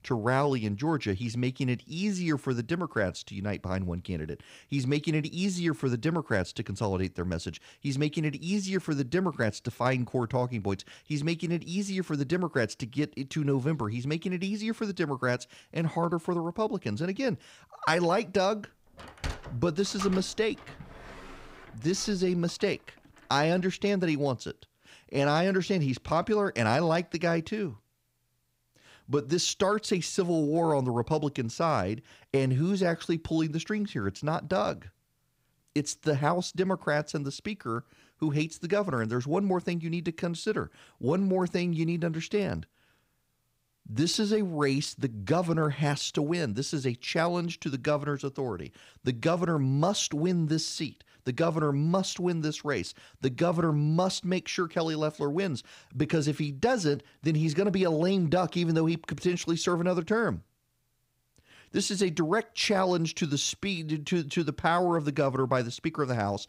to rally in georgia he's making it easier for the democrats to unite behind one candidate he's making it easier for the democrats to consolidate their message he's making it easier for the democrats to find core talking points he's making it easier for the democrats to get it to november he's making it easier for the Democrats and harder for the Republicans. And again, I like Doug, but this is a mistake. This is a mistake. I understand that he wants it. And I understand he's popular, and I like the guy too. But this starts a civil war on the Republican side. And who's actually pulling the strings here? It's not Doug, it's the House Democrats and the Speaker who hates the governor. And there's one more thing you need to consider, one more thing you need to understand. This is a race the governor has to win. This is a challenge to the governor's authority. The governor must win this seat. The governor must win this race. The governor must make sure Kelly Leffler wins, because if he doesn't, then he's gonna be a lame duck even though he could potentially serve another term. This is a direct challenge to the speed to, to the power of the governor by the Speaker of the House,